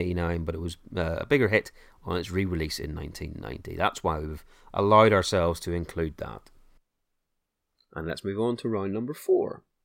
but it was a bigger hit on its re release in 1990. That's why we've allowed ourselves to include that. And let's move on to round number four,